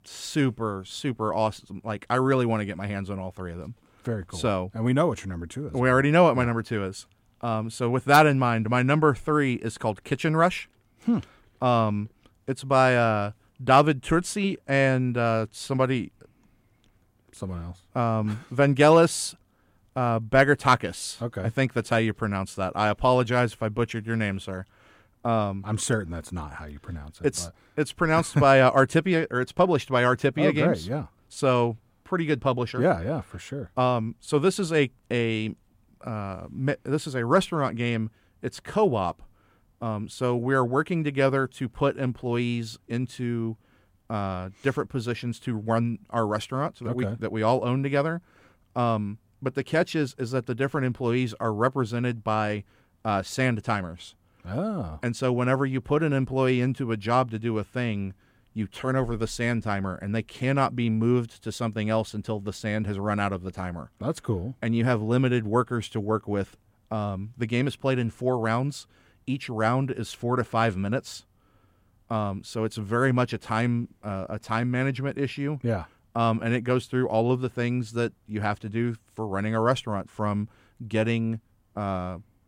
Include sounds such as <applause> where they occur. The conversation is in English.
Super, super awesome. Like, I really want to get my hands on all three of them. Very cool. So, And we know what your number two is. We right? already know what yeah. my number two is. Um, so, with that in mind, my number three is called Kitchen Rush. Hmm. Um, it's by uh, David Turzi and uh, somebody. Someone else. Um, <laughs> Vangelis uh, Baggertakis. Okay. I think that's how you pronounce that. I apologize if I butchered your name, sir. Um, I'm certain that's not how you pronounce it. It's but. it's pronounced <laughs> by uh, Artipia, or it's published by Artipia oh, okay. Games. Yeah. So pretty good publisher. Yeah, yeah, for sure. Um, so this is a a uh, me- this is a restaurant game. It's co op. Um, so we are working together to put employees into uh, different positions to run our restaurant so that okay. we that we all own together. Um, but the catch is is that the different employees are represented by uh, sand timers. Oh. And so, whenever you put an employee into a job to do a thing, you turn over the sand timer, and they cannot be moved to something else until the sand has run out of the timer. That's cool. And you have limited workers to work with. Um, the game is played in four rounds. Each round is four to five minutes. Um, so it's very much a time uh, a time management issue. Yeah. Um, and it goes through all of the things that you have to do for running a restaurant, from getting. Uh,